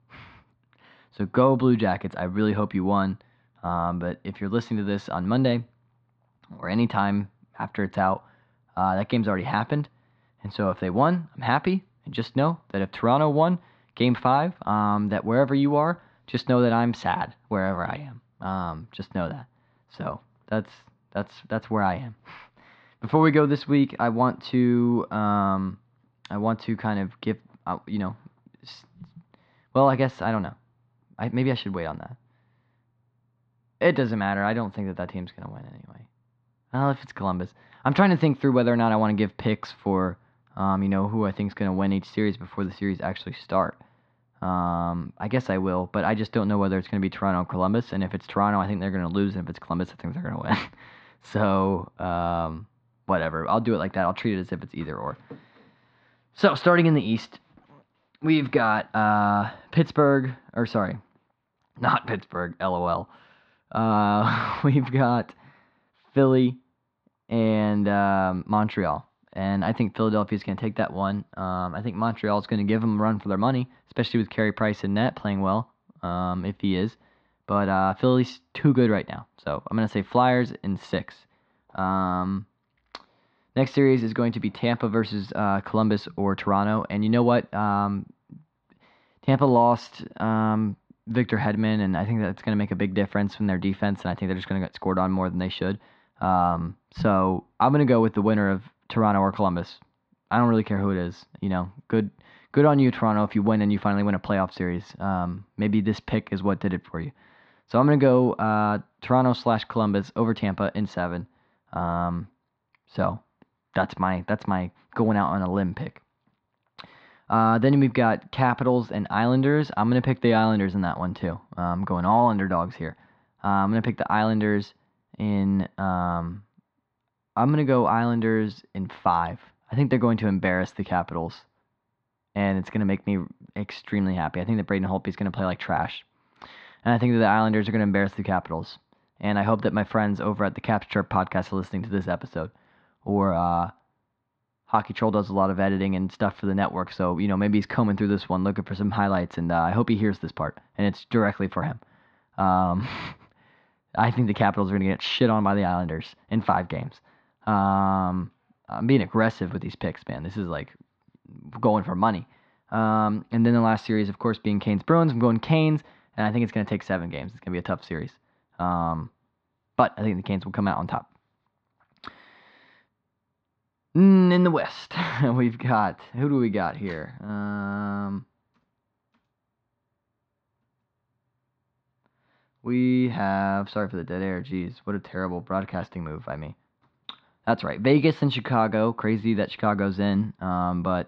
so go Blue Jackets. I really hope you won. Um, but if you're listening to this on Monday, or any time after it's out, uh, that game's already happened. And so if they won, I'm happy. And just know that if Toronto won Game Five, um, that wherever you are, just know that I'm sad wherever I am. Um, just know that. So that's that's that's where I am. Before we go this week, I want to um, I want to kind of give you know. Well, I guess I don't know. I, maybe I should wait on that. It doesn't matter. I don't think that that team's gonna win anyway. know well, if it's Columbus, I'm trying to think through whether or not I want to give picks for, um, you know, who I think is gonna win each series before the series actually start. Um, I guess I will, but I just don't know whether it's gonna be Toronto or Columbus. And if it's Toronto, I think they're gonna lose. And if it's Columbus, I think they're gonna win. so, um, whatever, I'll do it like that. I'll treat it as if it's either or. So, starting in the East. We've got uh, Pittsburgh, or sorry, not Pittsburgh, LOL. Uh, we've got Philly and um, Montreal, and I think Philadelphia's going to take that one. Um, I think Montreal's going to give them a run for their money, especially with Carey Price and net playing well, um, if he is. But uh, Philly's too good right now, so I'm going to say Flyers in six. Um Next series is going to be Tampa versus uh, Columbus or Toronto, and you know what? Um, Tampa lost um, Victor Hedman, and I think that's going to make a big difference in their defense. And I think they're just going to get scored on more than they should. Um, so I'm going to go with the winner of Toronto or Columbus. I don't really care who it is. You know, good good on you Toronto if you win and you finally win a playoff series. Um, maybe this pick is what did it for you. So I'm going to go uh, Toronto slash Columbus over Tampa in seven. Um, so that's my that's my going out on a limb pick uh, then we've got capitals and islanders i'm going to pick the islanders in that one too i'm going all underdogs here uh, i'm going to pick the islanders in um, i'm going to go islanders in five i think they're going to embarrass the capitals and it's going to make me extremely happy i think that braden holpe is going to play like trash and i think that the islanders are going to embarrass the capitals and i hope that my friends over at the capture podcast are listening to this episode or, uh, Hockey Troll does a lot of editing and stuff for the network. So, you know, maybe he's combing through this one looking for some highlights. And uh, I hope he hears this part and it's directly for him. Um, I think the Capitals are gonna get shit on by the Islanders in five games. Um, I'm being aggressive with these picks, man. This is like going for money. Um, and then the last series, of course, being Canes Bruins, I'm going Canes. And I think it's gonna take seven games, it's gonna be a tough series. Um, but I think the Canes will come out on top. In the West. We've got. Who do we got here? Um, we have. Sorry for the dead air. Jeez. What a terrible broadcasting move by me. That's right. Vegas and Chicago. Crazy that Chicago's in. Um, but